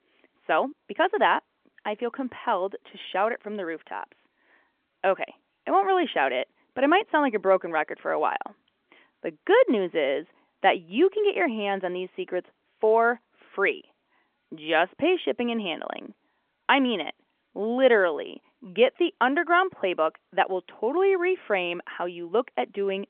So, because of that, I feel compelled to shout it from the rooftops. Okay, I won't really shout it but it might sound like a broken record for a while the good news is that you can get your hands on these secrets for free just pay shipping and handling i mean it literally get the underground playbook that will totally reframe how you look at doing